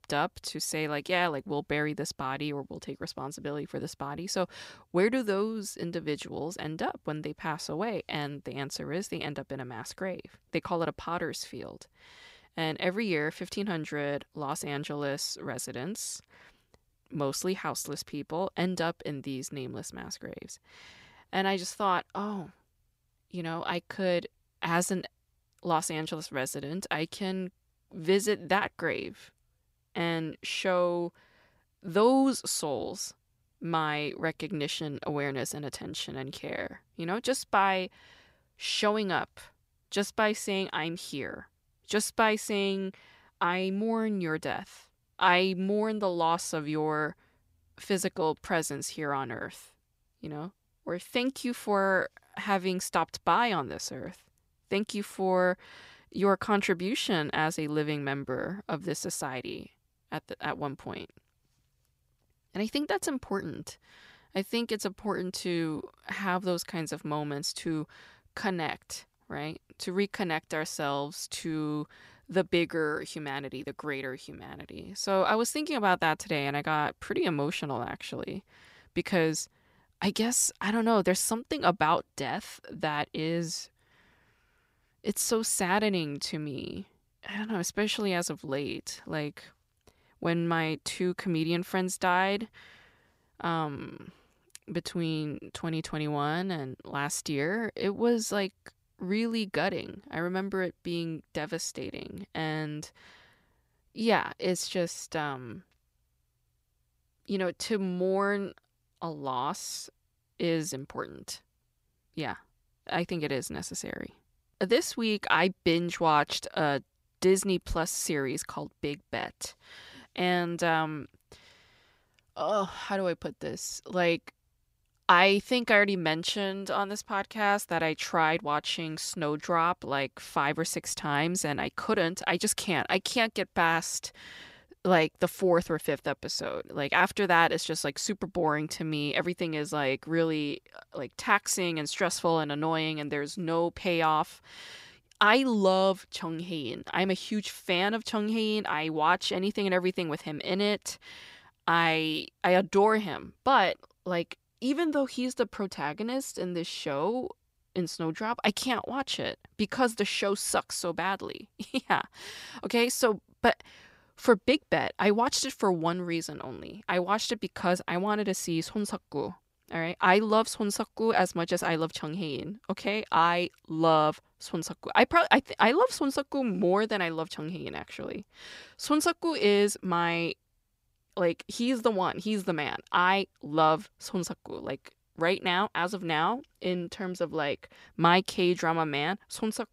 up to say, like, yeah, like we'll bury this body or we'll take responsibility for this body. So, where do those individuals end up when they pass away? And the answer is they end up in a mass grave. They call it a potter's field and every year 1500 Los Angeles residents mostly houseless people end up in these nameless mass graves and i just thought oh you know i could as an los angeles resident i can visit that grave and show those souls my recognition awareness and attention and care you know just by showing up just by saying i'm here just by saying, I mourn your death. I mourn the loss of your physical presence here on earth, you know? Or thank you for having stopped by on this earth. Thank you for your contribution as a living member of this society at, the, at one point. And I think that's important. I think it's important to have those kinds of moments to connect. Right to reconnect ourselves to the bigger humanity, the greater humanity. So I was thinking about that today, and I got pretty emotional actually, because I guess I don't know. There's something about death that is—it's so saddening to me. I don't know, especially as of late. Like when my two comedian friends died um, between 2021 and last year, it was like really gutting i remember it being devastating and yeah it's just um you know to mourn a loss is important yeah i think it is necessary this week i binge watched a disney plus series called big bet and um oh how do i put this like i think i already mentioned on this podcast that i tried watching snowdrop like five or six times and i couldn't i just can't i can't get past like the fourth or fifth episode like after that it's just like super boring to me everything is like really like taxing and stressful and annoying and there's no payoff i love chung hein i'm a huge fan of chung hein i watch anything and everything with him in it i i adore him but like even though he's the protagonist in this show, in Snowdrop, I can't watch it because the show sucks so badly. yeah, okay. So, but for Big Bet, I watched it for one reason only. I watched it because I wanted to see Son Saku. All right, I love Son Saku as much as I love Jung Hae Okay, I love Son Saku. I probably, I, th- I love Son Saku more than I love Jung Hae Actually, Son Saku is my like he's the one he's the man I love Sunsaku like right now as of now in terms of like my k drama man